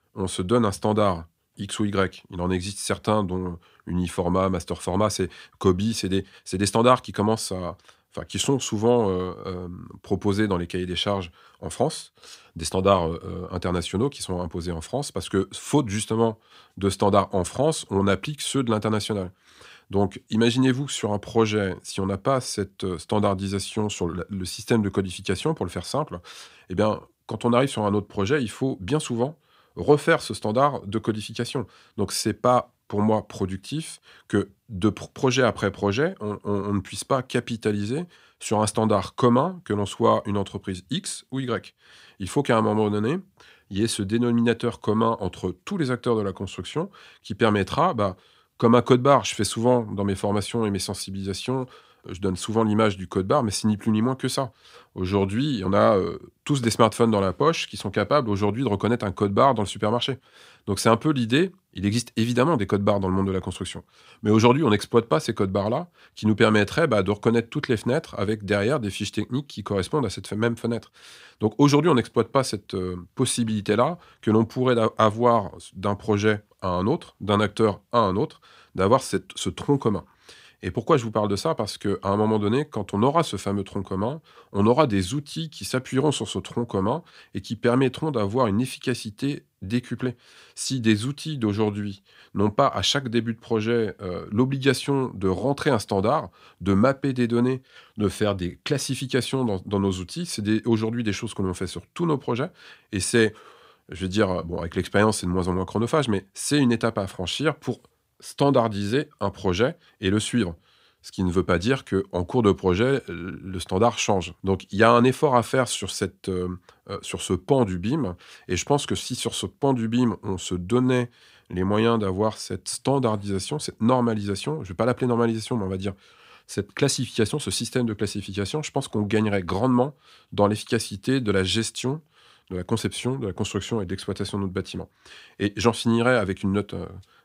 on se donne un standard X ou Y, il en existe certains dont Master Format, c'est Cobi, c'est des, c'est des standards qui commencent à... Enfin, qui sont souvent euh, euh, proposés dans les cahiers des charges en France, des standards euh, internationaux qui sont imposés en France parce que faute justement de standards en France, on applique ceux de l'international. Donc, imaginez-vous que sur un projet, si on n'a pas cette standardisation sur le système de codification, pour le faire simple, eh bien, quand on arrive sur un autre projet, il faut bien souvent refaire ce standard de codification. Donc, c'est pas pour moi productif que de projet après projet on, on, on ne puisse pas capitaliser sur un standard commun que l'on soit une entreprise x ou y il faut qu'à un moment donné il y ait ce dénominateur commun entre tous les acteurs de la construction qui permettra bah, comme un code barre je fais souvent dans mes formations et mes sensibilisations je donne souvent l'image du code barre, mais c'est ni plus ni moins que ça. Aujourd'hui, on a euh, tous des smartphones dans la poche qui sont capables aujourd'hui de reconnaître un code barre dans le supermarché. Donc c'est un peu l'idée. Il existe évidemment des codes barres dans le monde de la construction. Mais aujourd'hui, on n'exploite pas ces codes barres-là qui nous permettraient bah, de reconnaître toutes les fenêtres avec derrière des fiches techniques qui correspondent à cette même fenêtre. Donc aujourd'hui, on n'exploite pas cette euh, possibilité-là que l'on pourrait avoir d'un projet à un autre, d'un acteur à un autre, d'avoir cette, ce tronc commun. Et pourquoi je vous parle de ça Parce qu'à un moment donné, quand on aura ce fameux tronc commun, on aura des outils qui s'appuieront sur ce tronc commun et qui permettront d'avoir une efficacité décuplée. Si des outils d'aujourd'hui n'ont pas à chaque début de projet euh, l'obligation de rentrer un standard, de mapper des données, de faire des classifications dans, dans nos outils, c'est des, aujourd'hui des choses que l'on fait sur tous nos projets. Et c'est, je vais dire, euh, bon, avec l'expérience, c'est de moins en moins chronophage, mais c'est une étape à franchir pour standardiser un projet et le suivre. Ce qui ne veut pas dire qu'en cours de projet, le standard change. Donc il y a un effort à faire sur, cette, euh, sur ce pan du BIM. Et je pense que si sur ce pan du BIM, on se donnait les moyens d'avoir cette standardisation, cette normalisation, je ne vais pas l'appeler normalisation, mais on va dire cette classification, ce système de classification, je pense qu'on gagnerait grandement dans l'efficacité de la gestion, de la conception, de la construction et d'exploitation de, de notre bâtiment. Et j'en finirai avec une note. Euh,